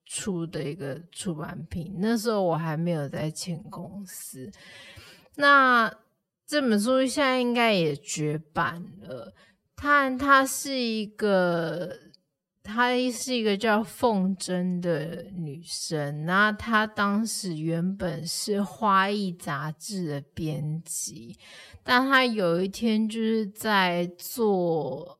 出的一个出版品，那时候我还没有在前公司。那这本书现在应该也绝版了，但它是一个。她是一个叫凤珍的女生，那她当时原本是花艺杂志的编辑，但她有一天就是在做